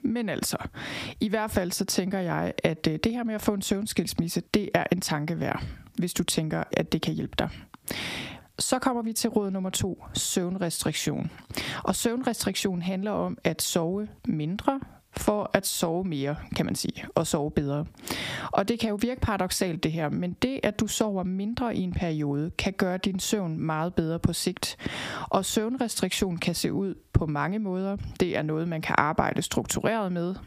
Men altså, i hvert fald så tænker jeg, at det her med at få en søvnskilsmisse, det er en tankevær, hvis du tænker, at det kan hjælpe dig. Så kommer vi til råd nummer to, søvnrestriktion. Og søvnrestriktion handler om at sove mindre for at sove mere, kan man sige, og sove bedre. Og det kan jo virke paradoxalt, det her, men det at du sover mindre i en periode kan gøre din søvn meget bedre på sigt. Og søvnrestriktion kan se ud på mange måder. Det er noget, man kan arbejde struktureret med,